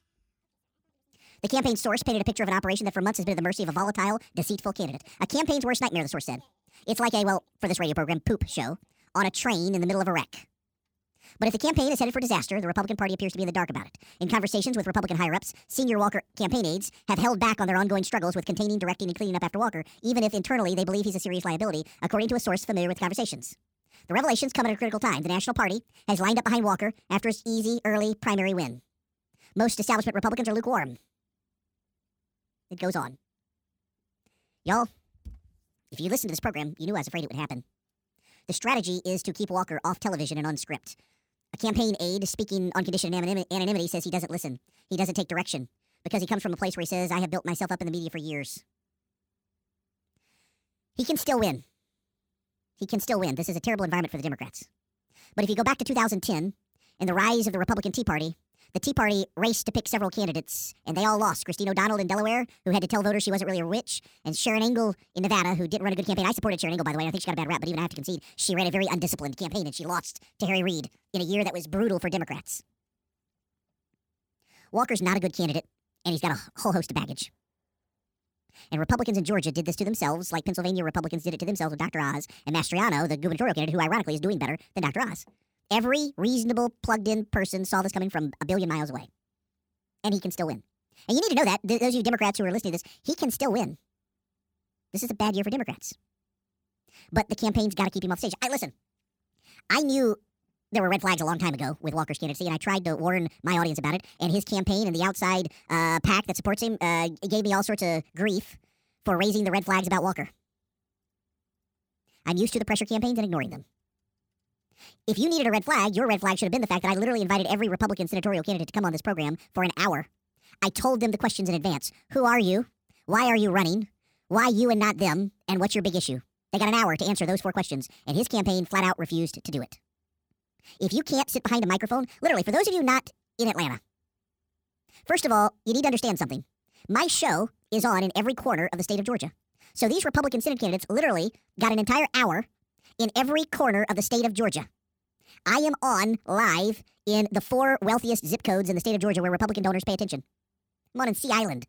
The campaign source painted a picture of an operation that for months has been at the mercy of a volatile, deceitful candidate, a campaign's worst nightmare the source said. It's like a well for this radio program poop show on a train in the middle of a wreck but if the campaign is headed for disaster the republican party appears to be in the dark about it in conversations with republican higher-ups senior walker campaign aides have held back on their ongoing struggles with containing directing and cleaning up after walker even if internally they believe he's a serious liability according to a source familiar with the conversations the revelations come at a critical time the national party has lined up behind Walker after his easy early primary win. Most establishment Republicans are lukewarm. It goes on. Y'all, if you listened to this program, you knew I was afraid it would happen. The strategy is to keep Walker off television and on script campaign aide speaking on condition of anonymity says he doesn't listen he doesn't take direction because he comes from a place where he says i have built myself up in the media for years he can still win he can still win this is a terrible environment for the democrats but if you go back to 2010 and the rise of the republican tea party the Tea Party raced to pick several candidates, and they all lost. Christine O'Donnell in Delaware, who had to tell voters she wasn't really a witch, and Sharon Engel in Nevada, who didn't run a good campaign. I supported Sharon Engel, by the way, and I think she got a bad rap, but even I have to concede she ran a very undisciplined campaign, and she lost to Harry Reid in a year that was brutal for Democrats. Walker's not a good candidate. And he's got a whole host of baggage. And Republicans in Georgia did this to themselves, like Pennsylvania Republicans did it to themselves with Dr. Oz and Mastriano, the gubernatorial candidate, who ironically is doing better than Dr. Oz. Every reasonable, plugged in person saw this coming from a billion miles away. And he can still win. And you need to know that, th- those of you Democrats who are listening to this, he can still win. This is a bad year for Democrats, but the campaign's got to keep him off the stage. I listen. I knew there were red flags a long time ago with Walker's candidacy, and I tried to warn my audience about it. And his campaign and the outside uh, pack that supports him uh, gave me all sorts of grief for raising the red flags about Walker. I'm used to the pressure campaigns and ignoring them. If you needed a red flag, your red flag should have been the fact that I literally invited every Republican senatorial candidate to come on this program for an hour. I told them the questions in advance Who are you? Why are you running? Why you and not them? And what's your big issue? They got an hour to answer those four questions, and his campaign flat out refused to do it. If you can't sit behind a microphone, literally, for those of you not in Atlanta, first of all, you need to understand something. My show is on in every corner of the state of Georgia. So these Republican Senate candidates literally got an entire hour in every corner of the state of Georgia. I am on live. In the four wealthiest zip codes in the state of Georgia where Republican donors pay attention. I'm on in Sea Island,